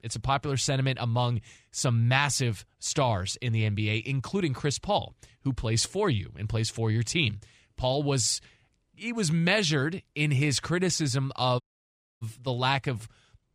It's a popular sentiment among some massive stars in the NBA, including Chris Paul, who plays for you and plays for your team. Paul was, he was measured in his criticism of the lack of